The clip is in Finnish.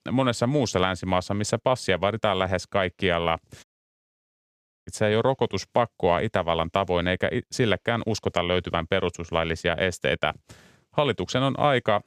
monessa muussa länsimaassa, missä passia varitaan lähes kaikkialla. harkitsee jo rokotuspakkoa Itävallan tavoin, eikä silläkään uskota löytyvän perustuslaillisia esteitä. Hallituksen on aika,